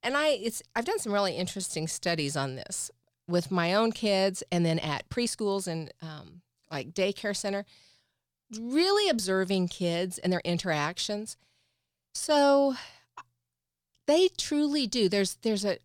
and I, it's I've done some really interesting studies on this with my own kids, and then at preschools and um, like daycare center, really observing kids and their interactions. So they truly do. There's there's a